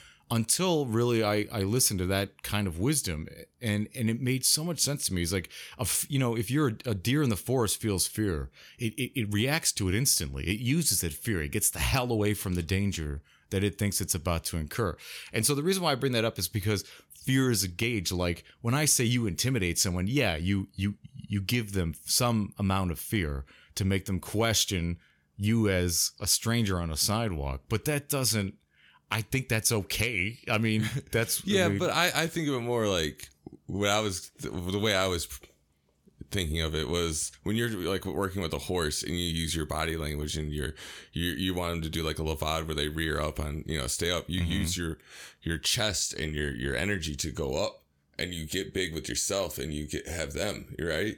Until really I, I listened to that kind of wisdom and, and it made so much sense to me. It's like, a, you know, if you're a deer in the forest feels fear, it, it, it reacts to it instantly. It uses that fear. It gets the hell away from the danger that it thinks it's about to incur. And so the reason why I bring that up is because fear is a gauge. Like when I say you intimidate someone, yeah, you, you, you give them some amount of fear to make them question you as a stranger on a sidewalk, but that doesn't, i think that's okay i mean that's yeah I mean. but I, I think of it more like when i was the way i was thinking of it was when you're like working with a horse and you use your body language and you're, you're you want them to do like a levad where they rear up on you know stay up you mm-hmm. use your your chest and your your energy to go up and you get big with yourself and you get have them, right.